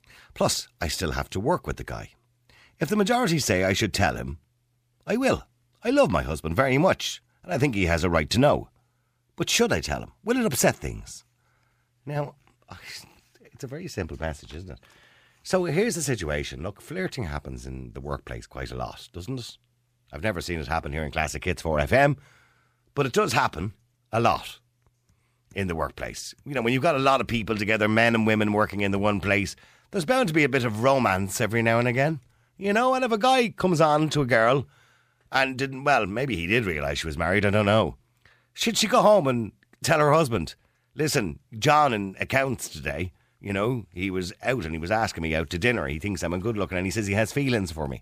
Plus, I still have to work with the guy. If the majority say I should tell him, I will. I love my husband very much and I think he has a right to know. But should I tell him? Will it upset things? Now, it's a very simple message, isn't it? So here's the situation. Look, flirting happens in the workplace quite a lot, doesn't it? I've never seen it happen here in Classic Kids 4 FM, but it does happen a lot in the workplace. You know, when you've got a lot of people together, men and women working in the one place, there's bound to be a bit of romance every now and again. You know, and if a guy comes on to a girl and didn't, well, maybe he did realise she was married, I don't know, should she go home and tell her husband, listen, John in accounts today, you know he was out and he was asking me out to dinner he thinks i'm a good looking and he says he has feelings for me